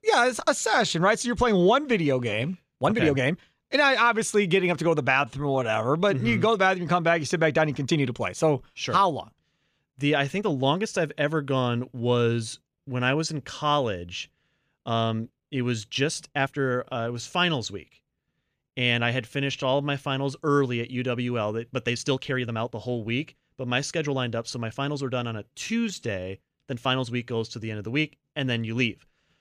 Yeah, it's a session, right? So you're playing one video game, one okay. video game, and I obviously getting up to go to the bathroom or whatever. But mm-hmm. you go to the bathroom, you come back, you sit back down, and continue to play. So sure. how long? The I think the longest I've ever gone was when I was in college. Um it was just after uh, it was finals week, and I had finished all of my finals early at UWL, but they still carry them out the whole week. But my schedule lined up so my finals were done on a Tuesday. Then finals week goes to the end of the week, and then you leave.